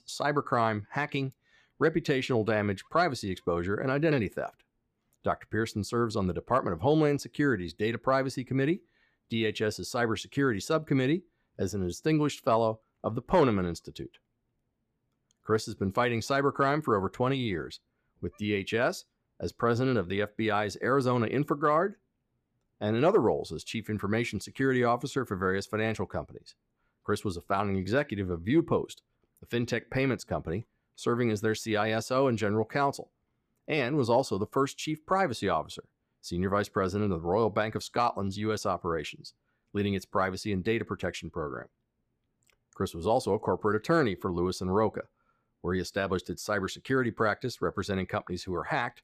cybercrime, hacking, reputational damage, privacy exposure, and identity theft. Dr. Pearson serves on the Department of Homeland Security's Data Privacy Committee, DHS's Cybersecurity Subcommittee, as an Distinguished Fellow of the Poneman Institute. Chris has been fighting cybercrime for over 20 years, with DHS as President of the FBI's Arizona InfraGuard, and in other roles as Chief Information Security Officer for various financial companies. Chris was a founding executive of Viewpost, a fintech payments company, serving as their CISO and general counsel, and was also the first chief privacy officer, senior vice president of the Royal Bank of Scotland's U.S. operations, leading its privacy and data protection program. Chris was also a corporate attorney for Lewis and Roca, where he established its cybersecurity practice, representing companies who were hacked